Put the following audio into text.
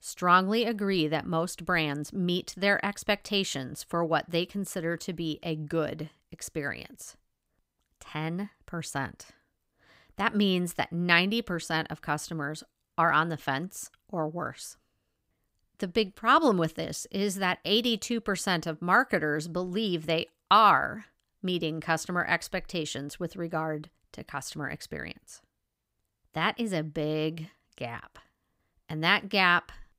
strongly agree that most brands meet their expectations for what they consider to be a good experience. 10%. That means that 90% of customers are on the fence or worse. The big problem with this is that 82% of marketers believe they are. Meeting customer expectations with regard to customer experience. That is a big gap. And that gap